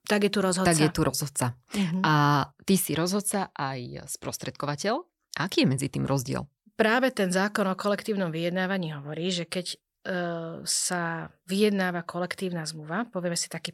Tak je tu rozhodca. Tak je tu rozhodca. Mhm. A ty si rozhodca aj sprostredkovateľ. Aký je medzi tým rozdiel? Práve ten zákon o kolektívnom vyjednávaní hovorí, že keď sa vyjednáva kolektívna zmluva, povieme si taký